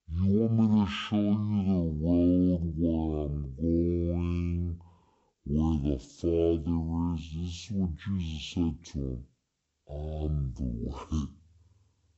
You want me to show you the road where I'm going, where the Father is? This is what Jesus said to him I'm the way.